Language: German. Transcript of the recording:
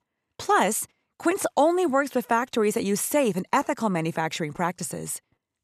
Plus, Quince only works with factories that use safe and ethical manufacturing practices.